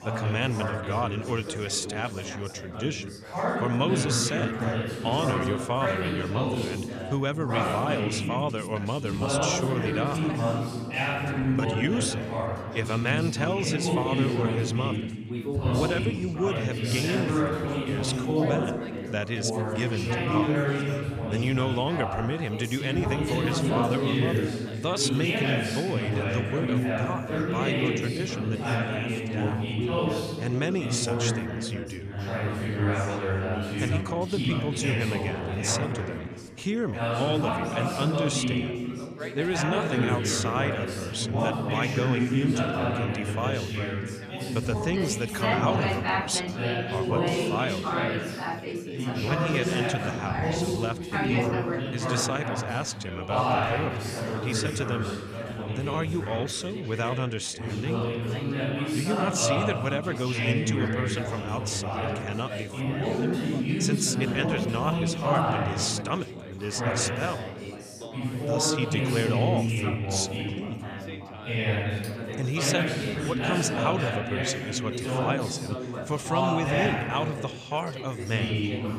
the commandment of God in order to establish your tradition. For Moses said, Honor your father and your mother, and whoever reviles father or mother must surely die. But you say, if a man tells his father or his mother, whatever you would have gained from me is Korban, that is, given to God, then you no longer permit him to do anything for his father or mother, thus making void the word of God by your tradition that you have handed down. And many such things you do. And he called the people to him again, and said to them, Hear me, all of you, and understand; there is nothing outside a person that by going into him can defile him; but the things that come out of a person are what defile him." And when he had entered the house, and left the people, his disciples asked him about the parable; and he said to them, "Then are you also without understanding? Do you not see that whatever goes into a person from outside cannot defile him, since it enters not his heart, but his stomach, and is expelled? Thus he declared all foods clean. And he said, What comes out of a person is what defiles him, for from within, out of the heart of man,